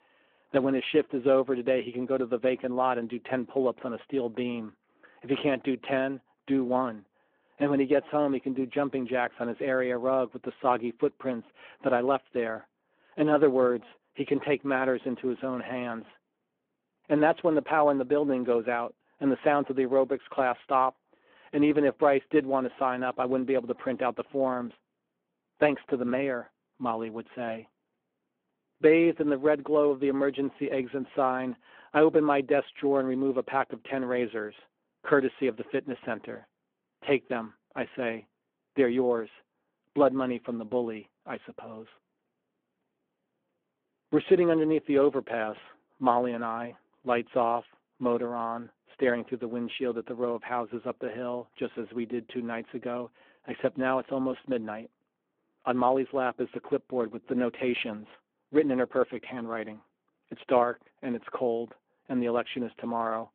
that when his shift is over today, he can go to the vacant lot and do 10 pull ups on a steel beam. If he can't do 10, do one. And when he gets home, he can do jumping jacks on his area rug with the soggy footprints that I left there. In other words, he can take matters into his own hands. And that's when the power in the building goes out and the sounds of the aerobics class stop, and even if Bryce did want to sign up, I wouldn't be able to print out the forms. Thanks to the mayor, Molly would say. Bathed in the red glow of the emergency exit sign, I open my desk drawer and remove a pack of ten razors, courtesy of the fitness center. Take them, I say. They're yours. Blood money from the bully, I suppose. We're sitting underneath the overpass, Molly and I, lights off, motor on, staring through the windshield at the row of houses up the hill, just as we did two nights ago, except now it's almost midnight. On Molly's lap is the clipboard with the notations, written in her perfect handwriting. It's dark, and it's cold, and the election is tomorrow,